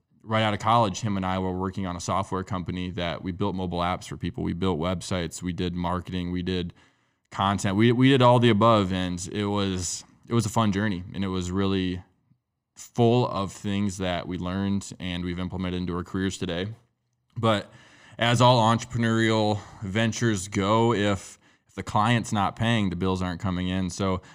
right out of college, him and I were working on a software company that we built mobile apps for people, we built websites, we did marketing, we did content, we we did all of the above, and it was it was a fun journey, and it was really full of things that we learned and we've implemented into our careers today. But as all entrepreneurial ventures go, if the client's not paying the bills aren't coming in so